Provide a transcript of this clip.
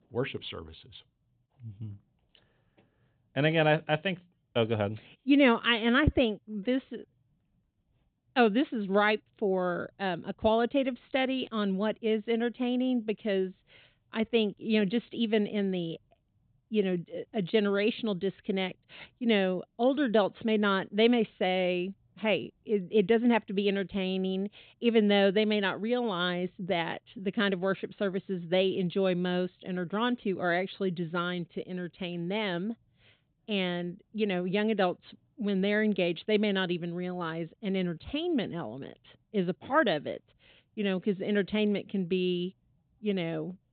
worship services. Mm-hmm. And again, I, I think. Oh, go ahead. You know, I and I think this so oh, this is ripe for um, a qualitative study on what is entertaining because i think you know just even in the you know a generational disconnect you know older adults may not they may say hey it, it doesn't have to be entertaining even though they may not realize that the kind of worship services they enjoy most and are drawn to are actually designed to entertain them and you know young adults when they're engaged, they may not even realize an entertainment element is a part of it, you know, because entertainment can be, you know,